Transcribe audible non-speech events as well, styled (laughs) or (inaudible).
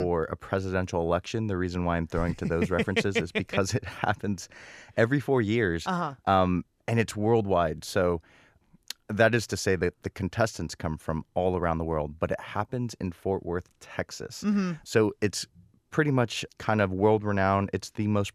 Or a presidential election. The reason why I'm throwing to those references (laughs) is because it happens every four years, uh-huh. um, and it's worldwide. So that is to say that the contestants come from all around the world. But it happens in Fort Worth, Texas. Mm-hmm. So it's pretty much kind of world renowned. It's the most